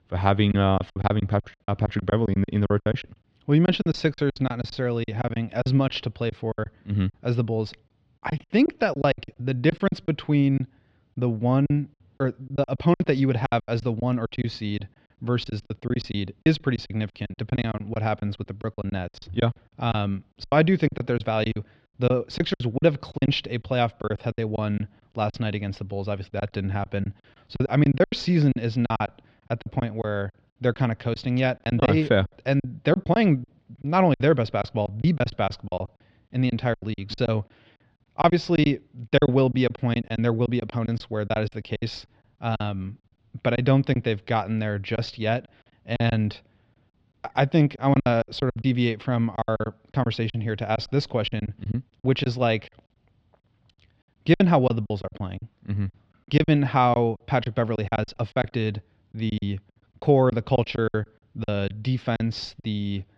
for having, uh, for having Pat- uh, Patrick Beverly in the, in the rotation well you mentioned the sixers not necessarily having as much to play for mm-hmm. as the bulls i think that like the difference between the one or the opponent that you would have as the one or two seed versus the three seed is pretty significant depending on what happens with the brooklyn nets yeah um, so i do think that there's value the sixers would have clinched a playoff berth had they won last night against the bulls obviously that didn't happen so i mean their season is not at the point where they're kind of coasting yet, and oh, they fair. and they're playing not only their best basketball, the best basketball in the entire league. So, obviously, there will be a point, and there will be opponents where that is the case. Um, but I don't think they've gotten there just yet. And I think I want to sort of deviate from our conversation here to ask this question, mm-hmm. which is like, given how well the Bulls are playing, mm-hmm. given how Patrick Beverly has affected the core, the culture, the defense, the